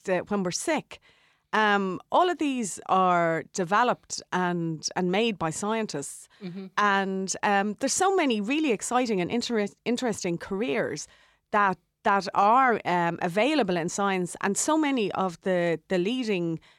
when we're sick um, all of these are developed and, and made by scientists, mm-hmm. and um, there's so many really exciting and inter- interesting careers that that are um, available in science. And so many of the the leading